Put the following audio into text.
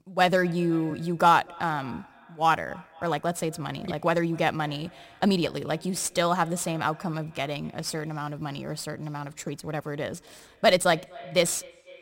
whether you you got um, water or like let's say it's money, yeah. like whether you get money immediately, like you still have the same outcome of getting a certain amount of money or a certain amount of treats or whatever it is, but it's like this